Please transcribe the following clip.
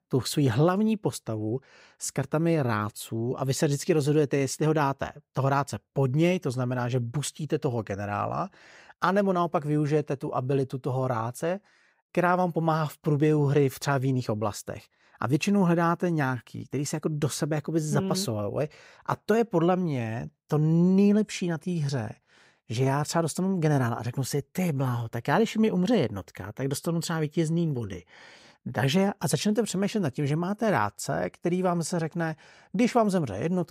tu svůj hlavní postavu s kartami rádců a vy se vždycky rozhodujete, jestli ho dáte toho rádce pod něj, to znamená, že bustíte toho generála, anebo naopak využijete tu abilitu toho rádce, která vám pomáhá v průběhu hry v třeba v jiných oblastech. A většinou hledáte nějaký, který se jako do sebe jako zapasoval. Hmm. A to je podle mě to nejlepší na té hře, že já třeba dostanu generál a řeknu si, ty bláho, tak já když mi umře jednotka, tak dostanu třeba vítězný body. Takže a začnete přemýšlet nad tím, že máte rádce, který vám se řekne, když vám zemře